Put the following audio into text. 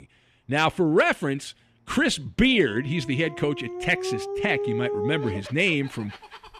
Now, for reference, Chris Beard, he's the head coach at Texas Tech. You might remember his name from